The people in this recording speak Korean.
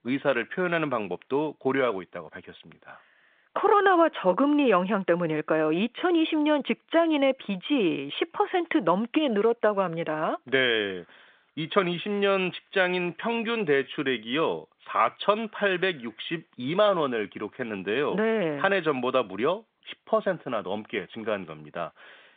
의사를 표현하는 방법도 고려하고 있다고 밝혔습니다. 코로나와 저금리 영향 때문일까요? 2020년 직장인의 빚이 10% 넘게 늘었다고 합니다. 네, 2020년 직장인 평균 대출액이요 4,862만 원을 기록했는데요. 네. 한해 전보다 무려 10%나 넘게 증가한 겁니다.